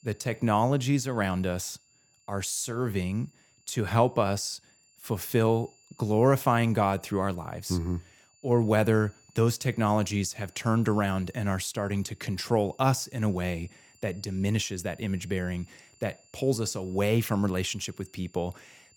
the technologies around us are serving to help us fulfill glorifying God through our lives, mm-hmm. or whether those technologies have turned around and are starting to control us in a way that diminishes that image bearing, that pulls us away from relationship with people,